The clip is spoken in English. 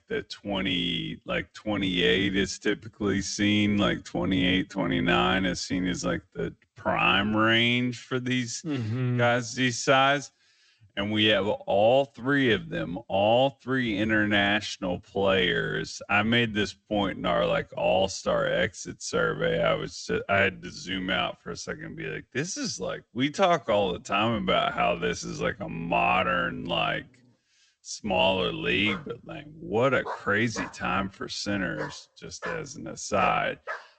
the 20, like 28 is typically seen, like 28, 29 is seen as like the prime range for these mm-hmm. guys, these size. And we have all three of them, all three international players. I made this point in our like all-star exit survey. I was to, I had to zoom out for a second, and be like, this is like we talk all the time about how this is like a modern like smaller league, but like what a crazy time for centers. Just as an aside,